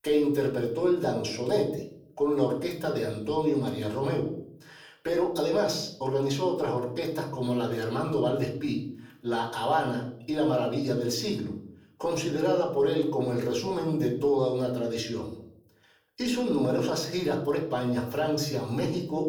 que interpretó el danzonete con la orquesta de Antonio María Romeo. Pero además, organizó otras orquestas como la de Armando Valdespí, la Habana y la Maravilla del Siglo, considerada por él como el resumen de toda una tradición. Hizo numerosas giras por España, Francia, México